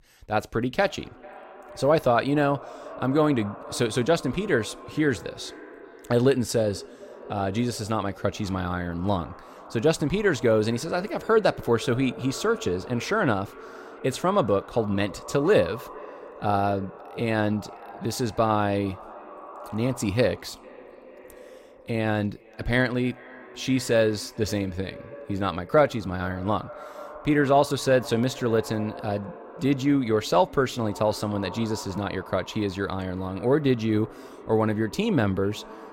That's pretty catchy. So I thought, you know, I'm going to. So so Justin Peters hears this. And Litton says, uh, Jesus is not my crutch; he's my iron lung. So Justin Peters goes and he says, I think I've heard that before. So he he searches, and sure enough, it's from a book called "Meant to Live," uh, and this is by Nancy Hicks. And apparently, she says the same thing. He's not my crutch; he's my iron lung. Peters also said, so Mr. Litton. Uh, did you yourself personally tell someone that Jesus is not your crutch, he is your iron lung, or did you or one of your team members